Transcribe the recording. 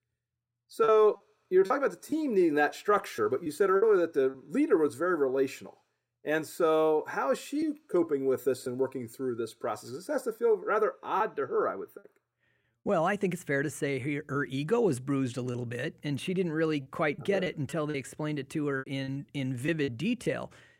So you're talking about the team needing that structure, but you said earlier that the leader was very relational. And so, how is she coping with this and working through this process? This has to feel rather odd to her, I would think. Well, I think it's fair to say her, her ego was bruised a little bit and she didn't really quite get it until they explained it to her in, in vivid detail.